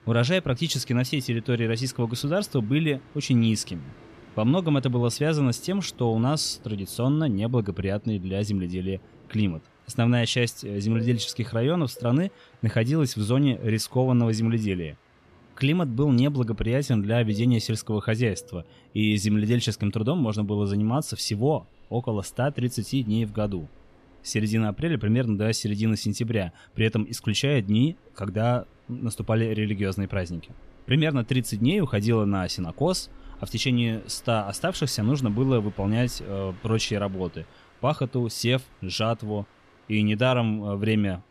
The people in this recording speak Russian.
Урожаи практически на всей территории российского государства были очень низкими. Во многом это было связано с тем, что у нас традиционно неблагоприятный для земледелия климат. Основная часть земледельческих районов страны находилась в зоне рискованного земледелия. Климат был неблагоприятен для ведения сельского хозяйства, и земледельческим трудом можно было заниматься всего, Около 130 дней в году. С середины апреля примерно до середины сентября, при этом исключая дни, когда наступали религиозные праздники. Примерно 30 дней уходило на синокос, а в течение 100 оставшихся нужно было выполнять э, прочие работы – пахоту, сев, жатву. И недаром время